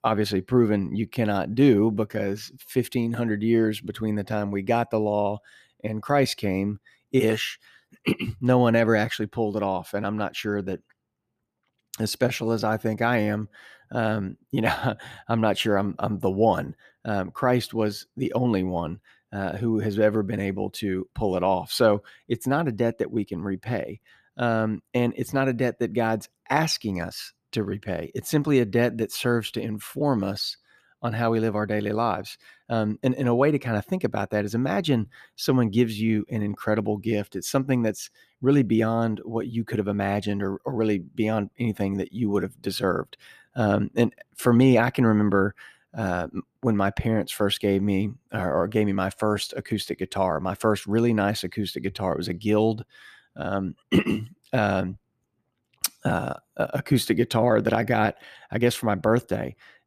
obviously proven you cannot do because 1,500 years between the time we got the law and christ came, ish, no one ever actually pulled it off. and i'm not sure that, as special as i think i am, um, you know, i'm not sure i'm, I'm the one. Um, Christ was the only one uh, who has ever been able to pull it off. So it's not a debt that we can repay. Um, and it's not a debt that God's asking us to repay. It's simply a debt that serves to inform us on how we live our daily lives. Um, and, and a way to kind of think about that is imagine someone gives you an incredible gift. It's something that's really beyond what you could have imagined or, or really beyond anything that you would have deserved. Um, and for me, I can remember. Uh, when my parents first gave me or, or gave me my first acoustic guitar, my first really nice acoustic guitar, it was a guild um, uh, uh, acoustic guitar that I got, I guess, for my birthday.